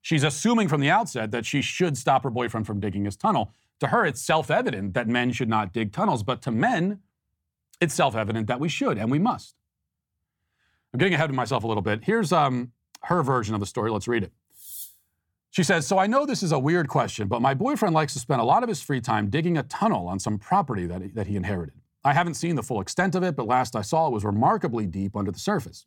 She's assuming from the outset that she should stop her boyfriend from digging his tunnel. To her, it's self evident that men should not dig tunnels, but to men, it's self evident that we should and we must. I'm getting ahead of myself a little bit. Here's um, her version of the story. Let's read it. She says, "So I know this is a weird question, but my boyfriend likes to spend a lot of his free time digging a tunnel on some property that he, that he inherited. I haven't seen the full extent of it, but last I saw, it was remarkably deep under the surface.